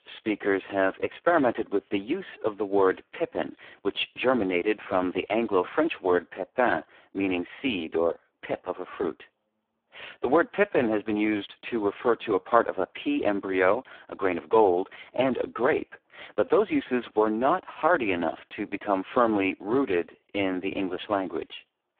speakers have experimented with the use of the word pippin, which germinated from the Anglo French word pepin, meaning seed or pip of a fruit. The word pippin has been used to refer to a part of a pea embryo, a grain of gold, and a grape, but those uses were not hardy enough to become firmly rooted in the English language.